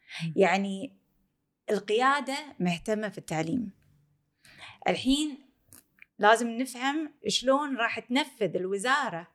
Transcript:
يعني القياده مهتمه في التعليم الحين لازم نفهم شلون راح تنفذ الوزاره